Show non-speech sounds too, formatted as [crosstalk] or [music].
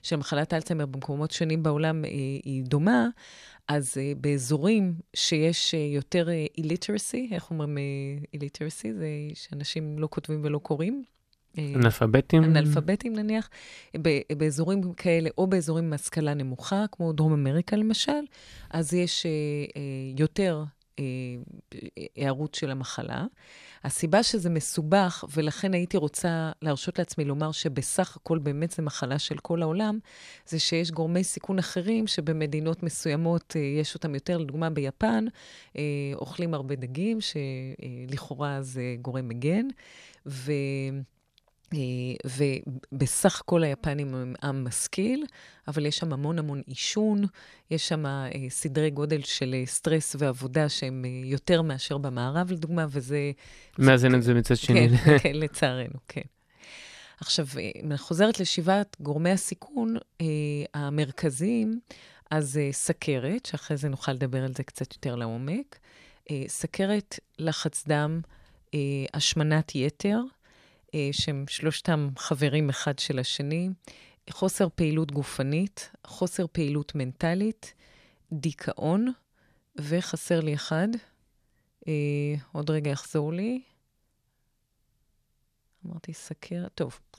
של מחלת אלצהמר במקומות שונים בעולם היא דומה, אז באזורים שיש יותר illiteracy, איך אומרים? illiteracy זה שאנשים לא כותבים ולא קוראים. אנאלפביתים? אנאלפביתים נניח. ب- באזורים כאלה, או באזורים עם השכלה נמוכה, כמו דרום אמריקה למשל, אז יש uh, uh, יותר uh, הערות של המחלה. הסיבה שזה מסובך, ולכן הייתי רוצה להרשות לעצמי לומר שבסך הכל באמת זה מחלה של כל העולם, זה שיש גורמי סיכון אחרים שבמדינות מסוימות uh, יש אותם יותר. לדוגמה, ביפן uh, אוכלים הרבה דגים, שלכאורה זה גורם מגן. ו... ובסך כל היפנים הם עם משכיל, אבל יש שם המון המון עישון, יש שם סדרי גודל של סטרס ועבודה שהם יותר מאשר במערב, לדוגמה, וזה... את זה מצד שני. כן, ל- כן [laughs] לצערנו, כן. עכשיו, אם אני חוזרת לשבעת גורמי הסיכון המרכזיים, אז סכרת, שאחרי זה נוכל לדבר על זה קצת יותר לעומק, סכרת, לחץ דם, השמנת יתר, שהם שלושתם חברים אחד של השני, חוסר פעילות גופנית, חוסר פעילות מנטלית, דיכאון, וחסר לי אחד, עוד רגע יחזור לי, אמרתי סקר, טוב,